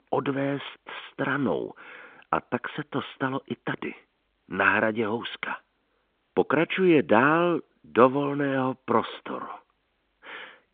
odvést stranou. A tak se to stalo i tady, na hradě Houska. Pokračuje dál do volného prostoru.